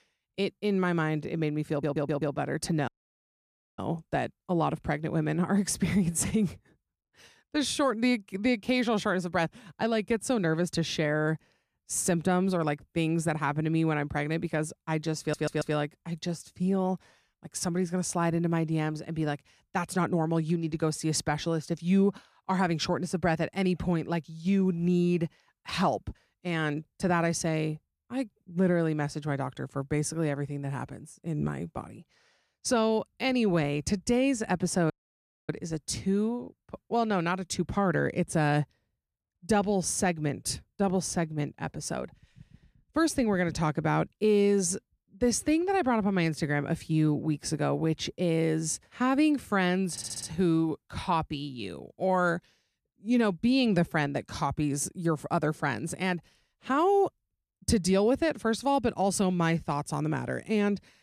it in my mind, it made me feel better to know that a lot of pregnant women are experiencing the short the, the occasional shortness of breath. I like get so nervous to share. Symptoms or like things that happen to me when I'm pregnant, because I just feel like I just feel like somebody's gonna slide into my DMs and be like, that's not normal. You need to go see a specialist. If you are having shortness of breath at any point, like you need help. And to that I say, I literally message my doctor for basically everything that happens in my body. So, anyway, today's episode is a two well, no, not a two parter, it's a double segment, double segment episode. First thing we're going to talk about is this thing that I brought up on my Instagram a few weeks ago which is having friends who copy you or you know being the friend that copies your other friends and how to deal with it first of all but also my thoughts on the matter and